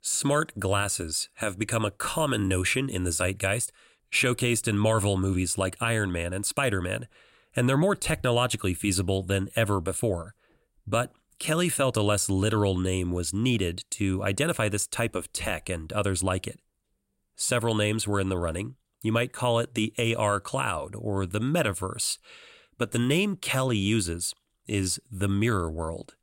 Smart glasses have become a common notion in the zeitgeist, showcased in Marvel movies like Iron Man and Spider Man, and they're more technologically feasible than ever before. But Kelly felt a less literal name was needed to identify this type of tech and others like it. Several names were in the running. You might call it the AR Cloud or the Metaverse. But the name Kelly uses is the Mirror World.